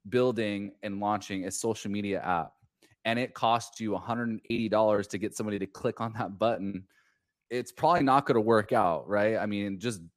building and launching a social media app, and it costs you $180 to get somebody to click on that button, it's probably not going to work out, right? I mean, just